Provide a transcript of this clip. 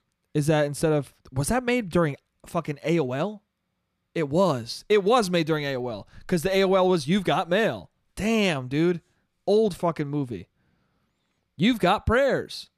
Is that instead of was that made during fucking AOL? It was. It was made during AOL cuz the AOL was, "You've got mail." Damn, dude. Old fucking movie. "You've got prayers."